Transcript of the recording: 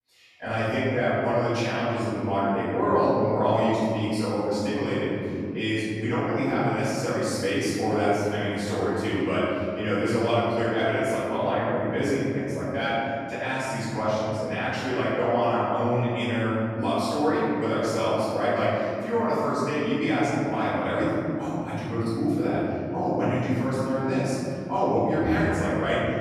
and i think that one of the challenges of the modern day world when we're all used to being so overstimulated is we don't really have the necessary space or that's i mean a story too but you know there's a lot of clear evidence like well i am really busy and things like that to ask these questions and actually like go on our own inner love story with ourselves right like if you were on a first date you'd be asking why about everything like oh why'd you go to school for that oh when did you first learn this oh what were your parents like right